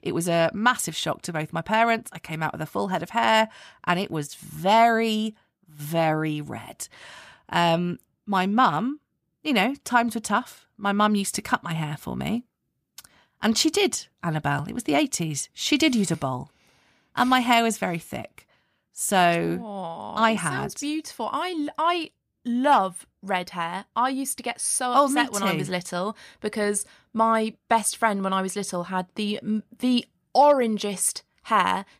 It was a massive shock to both my parents. I came out with a full head of hair, and it was very, very red. Um My mum, you know, times were tough. My mum used to cut my hair for me, and she did, Annabelle. It was the eighties. She did use a bowl, and my hair was very thick, so Aww, I had beautiful. I I love red hair. I used to get so upset oh, when I was little because my best friend when I was little had the the orangest hair.